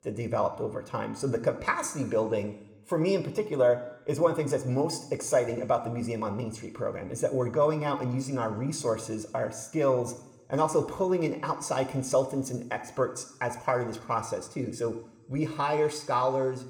they developed over time so the capacity building for me in particular is one of the things that's most exciting about the museum on main street program is that we're going out and using our resources our skills and also pulling in outside consultants and experts as part of this process too so we hire scholars